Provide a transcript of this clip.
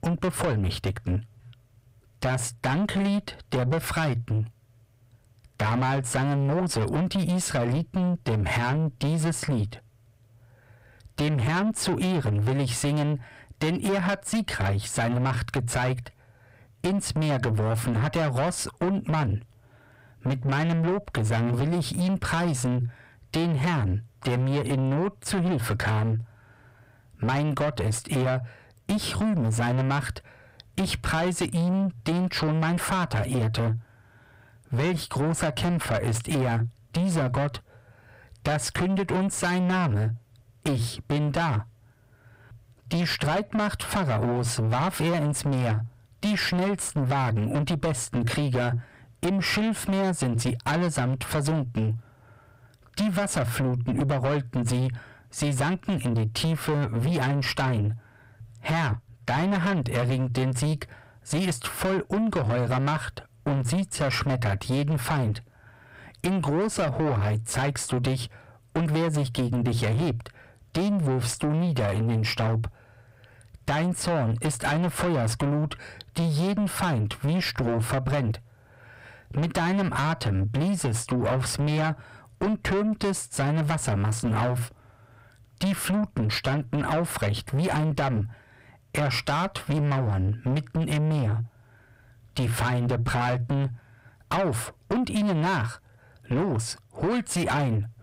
und Bevollmächtigten. Das Danklied der Befreiten Damals sangen Mose und die Israeliten dem Herrn dieses Lied. Dem Herrn zu Ehren will ich singen, denn er hat siegreich seine Macht gezeigt, ins Meer geworfen hat er Ross und Mann. Mit meinem Lobgesang will ich ihn preisen, den Herrn, der mir in Not zu Hilfe kam. Mein Gott ist er, ich rühme seine Macht, ich preise ihn, den schon mein Vater ehrte. Welch großer Kämpfer ist er, dieser Gott, das kündet uns sein Name, ich bin da. Die Streitmacht Pharaos warf er ins Meer, die schnellsten Wagen und die besten Krieger, im Schilfmeer sind sie allesamt versunken. Die Wasserfluten überrollten sie, sie sanken in die Tiefe wie ein Stein. Herr, deine Hand erringt den Sieg, sie ist voll ungeheurer Macht, und sie zerschmettert jeden Feind. In großer Hoheit zeigst du dich, und wer sich gegen dich erhebt, den wirfst du nieder in den Staub. Dein Zorn ist eine Feuersglut, die jeden Feind wie Stroh verbrennt. Mit deinem Atem bliesest du aufs Meer und türmtest seine Wassermassen auf. Die Fluten standen aufrecht wie ein Damm, erstarrt wie Mauern mitten im Meer. Die Feinde prahlten Auf und ihnen nach. Los, holt sie ein,